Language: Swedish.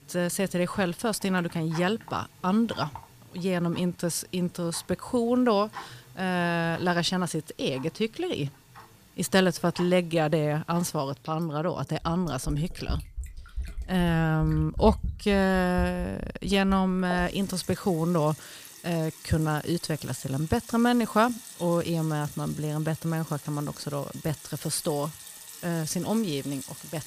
se till dig själv först innan du kan hjälpa andra. Genom introspektion då, lära känna sitt eget hyckleri. Istället för att lägga det ansvaret på andra då, att det är andra som hycklar. Och och genom introspektion då, kunna utvecklas till en bättre människa. Och i och med att man blir en bättre människa kan man också då bättre förstå sin omgivning och